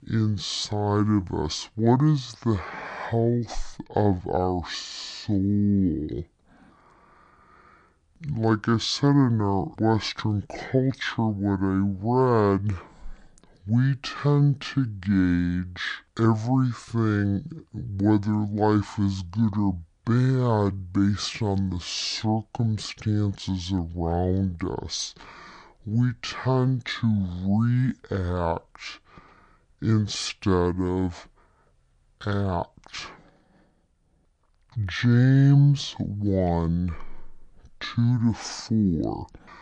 inside of us? What is the health of our soul? Like I said, in our Western culture, what I read we tend to gauge everything, whether life is good or bad, based on the circumstances around us. we tend to react instead of act. james 1, 2 to 4.